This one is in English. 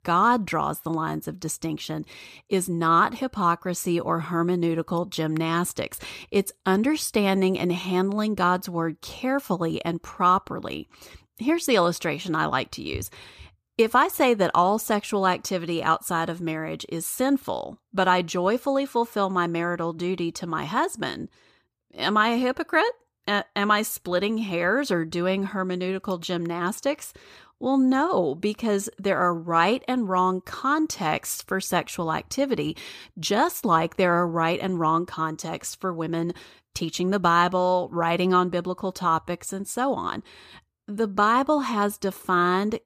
God draws the lines of distinction is not hypocrisy or hermeneutical gymnastics. It's understanding and handling God's word carefully and properly. Here's the illustration I like to use If I say that all sexual activity outside of marriage is sinful, but I joyfully fulfill my marital duty to my husband, am I a hypocrite? Am I splitting hairs or doing hermeneutical gymnastics? Well, no, because there are right and wrong contexts for sexual activity, just like there are right and wrong contexts for women teaching the Bible, writing on biblical topics, and so on. The Bible has defined